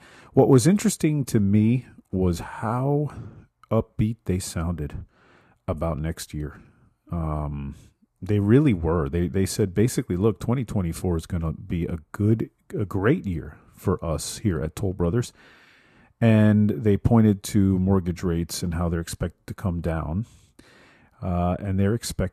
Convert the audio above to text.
what was interesting to me was how upbeat they sounded about next year. Um, they really were. They they said basically, look, 2024 is going to be a good, a great year for us here at Toll Brothers, and they pointed to mortgage rates and how they're expected to come down. Uh, and they're